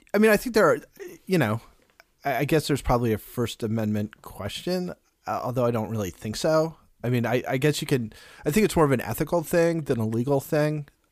I mean, I think there are, you know, I guess there's probably a First Amendment question, although I don't really think so. I mean, I, I guess you can. I think it's more of an ethical thing than a legal thing.